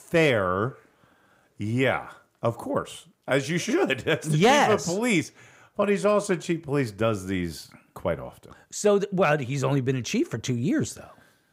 fair yeah of course as you should as the yes. chief of police but he's also chief police does these quite often so th- well he's only been a chief for two years though